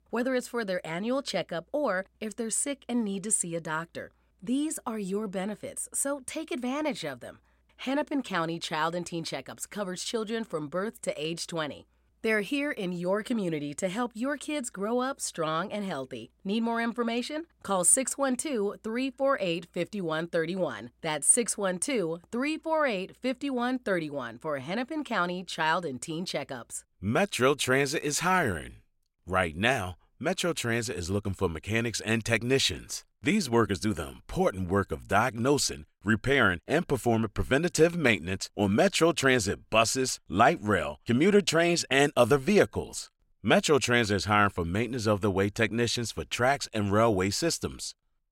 whether it's for their annual checkup or if they're sick and need to see a doctor. These are your benefits, so take advantage of them. Hennepin County Child and Teen Checkups covers children from birth to age 20. They're here in your community to help your kids grow up strong and healthy. Need more information? Call 612 348 5131. That's 612 348 5131 for Hennepin County Child and Teen Checkups. Metro Transit is hiring. Right now, Metro Transit is looking for mechanics and technicians. These workers do the important work of diagnosing. Repairing and performing preventative maintenance on Metro Transit buses, light rail, commuter trains, and other vehicles. Metro Transit is hiring for maintenance of the way technicians for tracks and railway systems.